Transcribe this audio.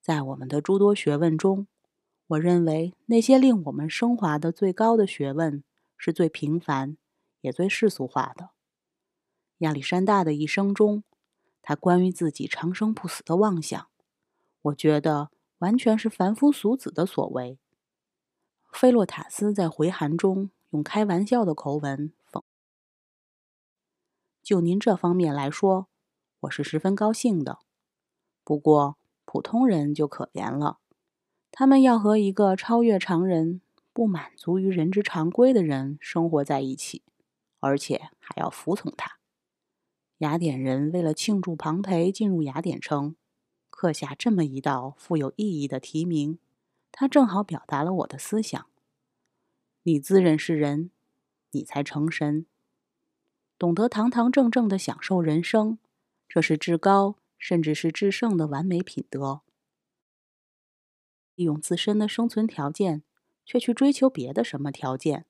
在我们的诸多学问中，我认为那些令我们升华的最高的学问，是最平凡也最世俗化的。亚历山大的一生中。还关于自己长生不死的妄想，我觉得完全是凡夫俗子的所为。菲洛塔斯在回函中用开玩笑的口吻讽：“就您这方面来说，我是十分高兴的。不过普通人就可怜了，他们要和一个超越常人、不满足于人之常规的人生活在一起，而且还要服从他。”雅典人为了庆祝庞培进入雅典城，刻下这么一道富有意义的题名。他正好表达了我的思想：你自认是人，你才成神；懂得堂堂正正地享受人生，这是至高甚至是至圣的完美品德。利用自身的生存条件，却去追求别的什么条件